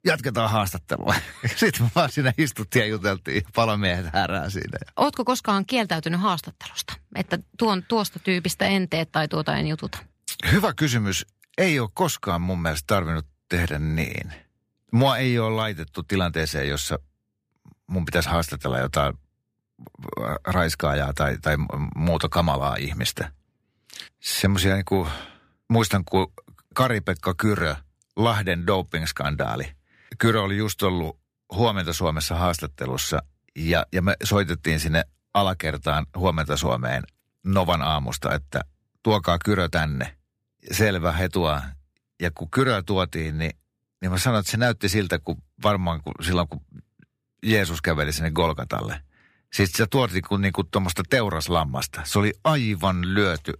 Jatketaan haastattelua. Ja Sitten vaan sinä istuttiin ja juteltiin. Ja palomiehet härää siinä. Oletko koskaan kieltäytynyt haastattelusta? Että tuon, tuosta tyypistä en tee tai tuota en jututa. Hyvä kysymys. Ei ole koskaan mun mielestä tarvinnut tehdä niin. Mua ei ole laitettu tilanteeseen, jossa mun pitäisi haastatella jotain raiskaajaa tai, tai muuta kamalaa ihmistä. Semmoisia niin kuin, muistan kuin kari Petka Kyrö, Lahden doping-skandaali. Kyrö oli just ollut Huomenta Suomessa haastattelussa ja, ja me soitettiin sinne alakertaan Huomenta Suomeen Novan aamusta, että tuokaa Kyrö tänne selvä hetua. Ja kun kyrä tuotiin, niin, niin mä sanoin, että se näytti siltä kuin varmaan kun, silloin, kun Jeesus käveli sinne Golgatalle. Siis se tuoti kuin niin, teuraslammasta. Se oli aivan lyöty,